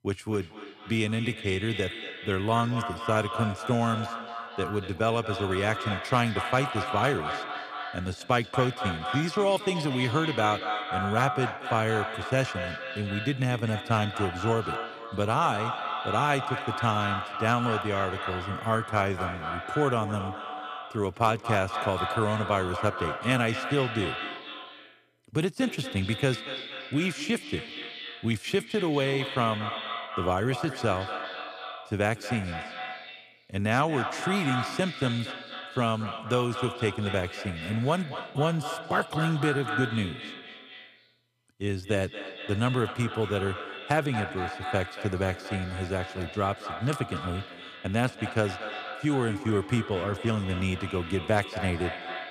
which would be an indicator that their lungs the cytokine storms that would develop as a reaction of trying to fight this virus and the spike proteins these are all things that we heard about in rapid fire procession and, and we didn't have enough time to absorb it but i but i took the time to download the articles and archive them and report on them through a podcast called the coronavirus update and i still do but it's interesting because we've shifted we've shifted away from the virus itself to vaccines, and now we're treating symptoms from those who have taken the vaccine. And one, one sparkling bit of good news is that the number of people that are having adverse effects to the vaccine has actually dropped significantly, and that's because fewer and fewer people are feeling the need to go get vaccinated